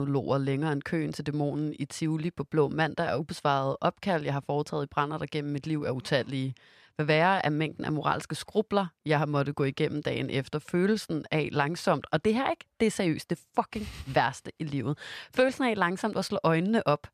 længere end køen til dæmonen i Tivoli på Blå Mandag er ubesvaret opkald, jeg har foretaget i brænder, der gennem mit liv er utallige. Hvad værre er mængden af moralske skrubler, jeg har måttet gå igennem dagen efter følelsen af langsomt. Og det her ikke det er seriøst, det fucking værste i livet. Følelsen af langsomt at slå øjnene op